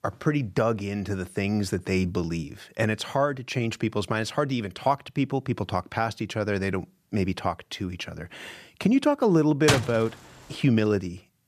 are pretty dug into the things that they believe, and it's hard to change people's minds. It's hard to even talk to people. People talk past each other, they don't maybe talk to each other. Can you talk a little bit about humility?